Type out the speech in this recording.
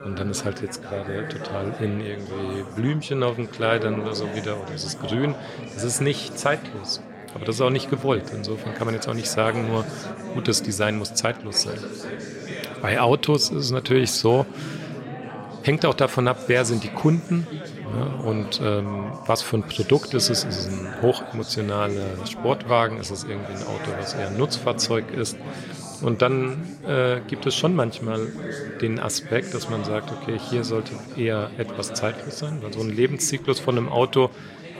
Und dann ist halt jetzt gerade total in irgendwie Blümchen auf den Kleidern oder so wieder oder es ist grün. Das ist nicht zeitlos, aber das ist auch nicht gewollt. Insofern kann man jetzt auch nicht sagen, nur gutes Design muss zeitlos sein. Bei Autos ist es natürlich so, hängt auch davon ab, wer sind die Kunden ja, und ähm, was für ein Produkt ist es. Ist es ein hochemotionaler Sportwagen? Ist es irgendwie ein Auto, was eher ein Nutzfahrzeug ist? Und dann äh, gibt es schon manchmal. Den Aspekt, dass man sagt, okay, hier sollte eher etwas zeitlos sein, weil so ein Lebenszyklus von einem Auto